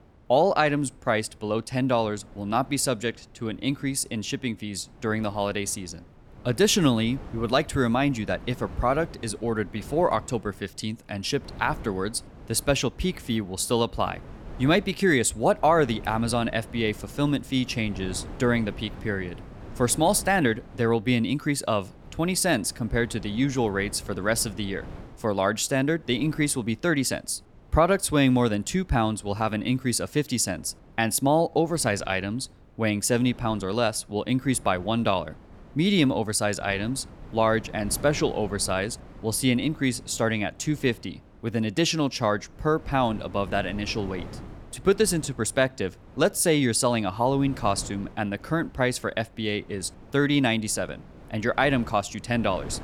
All items priced below $10 will not be subject to an increase in shipping fees during the holiday season. Additionally, we would like to remind you that if a product is ordered before October 15th and shipped afterwards, the special peak fee will still apply. You might be curious what are the Amazon FBA fulfillment fee changes during the peak period? For small standard, there will be an increase of 20 cents compared to the usual rates for the rest of the year. For large standard, the increase will be 30 cents. Products weighing more than 2 pounds will have an increase of 50 cents, and small, oversized items weighing 70 pounds or less will increase by $1. Medium oversized items, large and special oversized, will see an increase starting at 250, with an additional charge per pound above that initial weight. To put this into perspective, let's say you're selling a Halloween costume and the current price for FBA is 30.97, and your item cost you